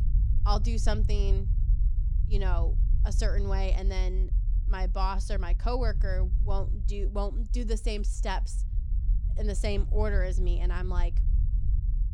I'll do something, you know, a certain way, and then my boss or my coworker won't do won't do the same steps in the same order as me. And I'm like,